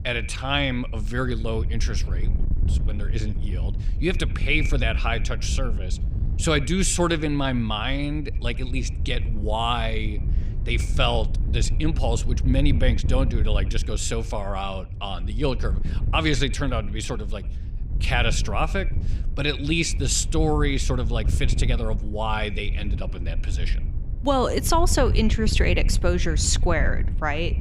at a time of very low interest rate when there isn't yield you have to pay for that high touch service so I do sort of in my mind like at least get why they felt this impulse which many banks don't do to like just go so far out on the yield curve obviously turned out to be sort of like catastrophic but at least the story sort of like fits together of why they ended up in that position well it's also interest rate exposure squared right